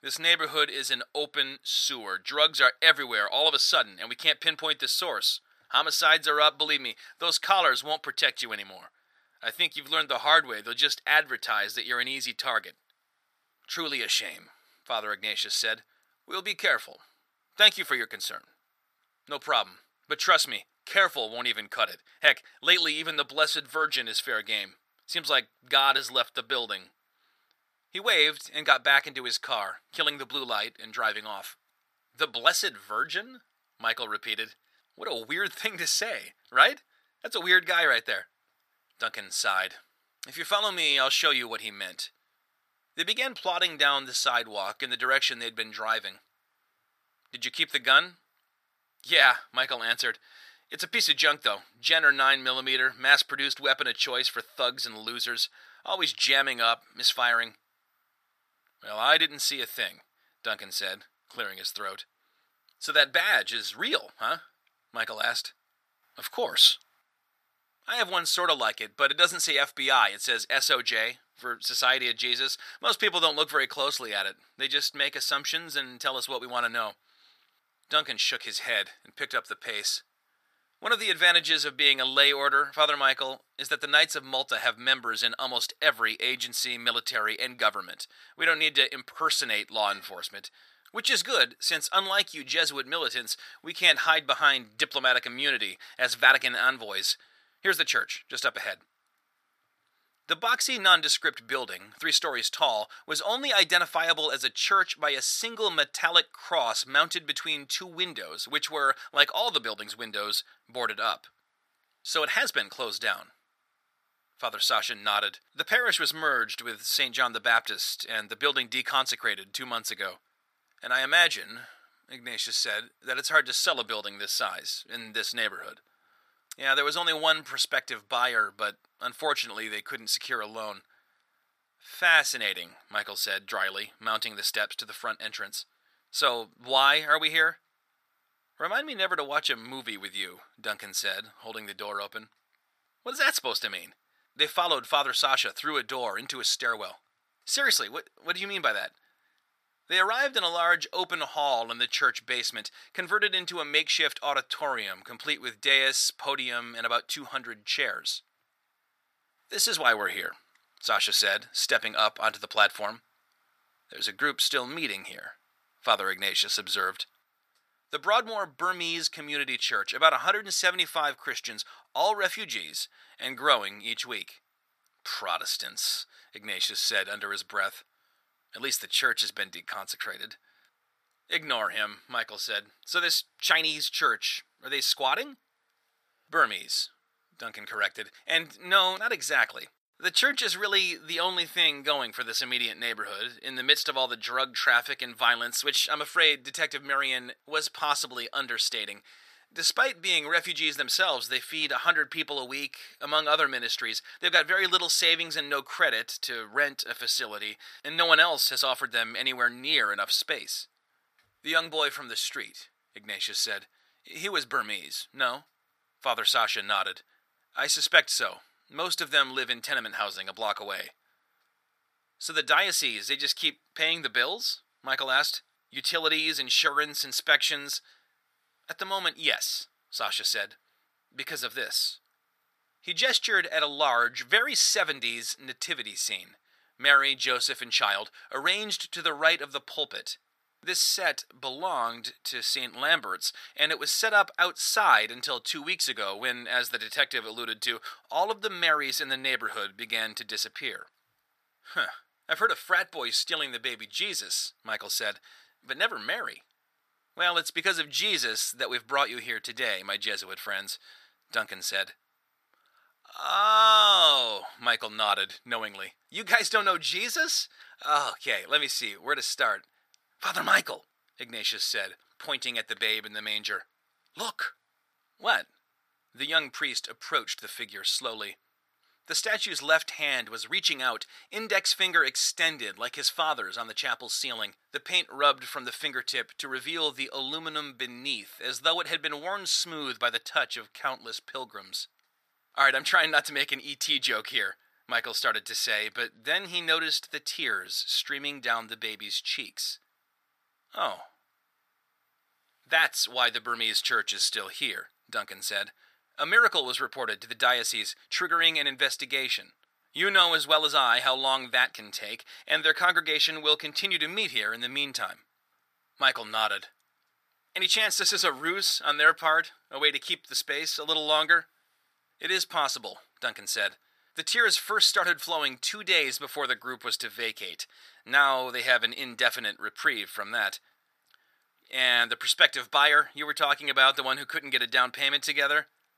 This neighborhood is an open sewer. Drugs are everywhere all of a sudden, and we can't pinpoint the source. Homicides are up, believe me. Those collars won't protect you anymore. I think you've learned the hard way. They'll just advertise that you're an easy target. Truly a shame, Father Ignatius said. We'll be careful. Thank you for your concern. No problem. But trust me, careful won't even cut it. Heck, lately, even the Blessed Virgin is fair game. Seems like God has left the building. He waved and got back into his car, killing the blue light and driving off. The Blessed Virgin? Michael repeated. What a weird thing to say, right? That's a weird guy right there. Duncan sighed. If you follow me, I'll show you what he meant. They began plodding down the sidewalk in the direction they'd been driving. Did you keep the gun? Yeah, Michael answered. It's a piece of junk, though. Jenner 9mm, mass produced weapon of choice for thugs and losers. Always jamming up, misfiring. Well, I didn't see a thing, Duncan said, clearing his throat. So that badge is real, huh? Michael asked. Of course. I have one sorta of like it, but it doesn't say FBI. It says SOJ, for Society of Jesus. Most people don't look very closely at it. They just make assumptions and tell us what we want to know. Duncan shook his head and picked up the pace. One of the advantages of being a lay order, Father Michael, is that the Knights of Malta have members in almost every agency, military, and government. We don't need to impersonate law enforcement. Which is good, since unlike you Jesuit militants, we can't hide behind diplomatic immunity as Vatican envoys. Here's the church, just up ahead. The boxy, nondescript building, three stories tall, was only identifiable as a church by a single metallic cross mounted between two windows, which were, like all the building's windows, boarded up. So it has been closed down. Father Sachin nodded. The parish was merged with St. John the Baptist and the building deconsecrated two months ago. And I imagine, Ignatius said, that it's hard to sell a building this size in this neighborhood. Yeah, there was only one prospective buyer, but unfortunately they couldn't secure a loan. "Fascinating," Michael said dryly, mounting the steps to the front entrance. "So, why are we here? Remind me never to watch a movie with you," Duncan said, holding the door open. "What is that supposed to mean?" They followed Father Sasha through a door into a stairwell. "Seriously, what what do you mean by that?" They arrived in a large open hall in the church basement, converted into a makeshift auditorium, complete with dais, podium, and about 200 chairs. This is why we're here, Sasha said, stepping up onto the platform. There's a group still meeting here, Father Ignatius observed. The Broadmoor Burmese Community Church, about 175 Christians, all refugees, and growing each week. Protestants, Ignatius said under his breath. At least the church has been deconsecrated. Ignore him, Michael said. So, this Chinese church, are they squatting? Burmese, Duncan corrected. And no, not exactly. The church is really the only thing going for this immediate neighborhood, in the midst of all the drug traffic and violence, which I'm afraid Detective Marion was possibly understating. Despite being refugees themselves, they feed a hundred people a week, among other ministries. They've got very little savings and no credit to rent a facility, and no one else has offered them anywhere near enough space. The young boy from the street, Ignatius said. He was Burmese, no? Father Sasha nodded. I suspect so. Most of them live in tenement housing a block away. So the diocese, they just keep paying the bills? Michael asked. Utilities, insurance, inspections. At the moment, yes, Sasha said, because of this. He gestured at a large, very 70s nativity scene Mary, Joseph, and child arranged to the right of the pulpit. This set belonged to St. Lambert's, and it was set up outside until two weeks ago when, as the detective alluded to, all of the Marys in the neighborhood began to disappear. Huh, I've heard of frat boys stealing the baby Jesus, Michael said, but never Mary. Well, it's because of Jesus that we've brought you here today, my Jesuit friends, Duncan said. Oh, Michael nodded knowingly. You guys don't know Jesus? Okay, let me see. Where to start? Father Michael, Ignatius said, pointing at the babe in the manger. Look. What? The young priest approached the figure slowly. The statue's left hand was reaching out, index finger extended like his father's on the chapel ceiling. The paint rubbed from the fingertip to reveal the aluminum beneath as though it had been worn smooth by the touch of countless pilgrims. All right, I'm trying not to make an ET joke here, Michael started to say, but then he noticed the tears streaming down the baby's cheeks. Oh. That's why the Burmese church is still here, Duncan said. A miracle was reported to the diocese, triggering an investigation. You know as well as I how long that can take, and their congregation will continue to meet here in the meantime. Michael nodded. Any chance this is a ruse on their part? A way to keep the space a little longer? It is possible, Duncan said. The tears first started flowing two days before the group was to vacate. Now they have an indefinite reprieve from that. And the prospective buyer you were talking about, the one who couldn't get a down payment together?